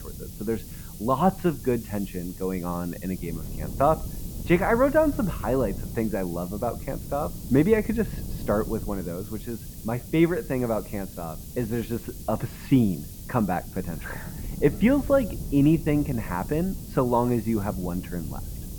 it. So there's lots of good tension going on in a game of Can't Stop. Jake, I wrote down some highlights of things I love about Can't Stop. Maybe I could just start with one of those, which is my favorite thing about Can't Stop is there's just obscene comeback potential. it feels like anything can happen so long as you have one turn left.